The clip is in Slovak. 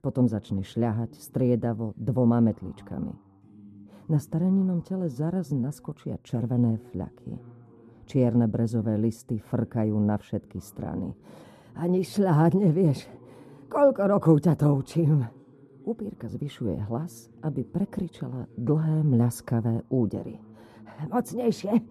potom začne šľahať striedavo dvoma metličkami. Na staraninom tele zaraz naskočia červené fľaky. Čierne brezové listy frkajú na všetky strany. Ani šľahať nevieš, koľko rokov ťa to učím, Upírka zvyšuje hlas, aby prekryčala dlhé mľaskavé údery. Mocnejšie!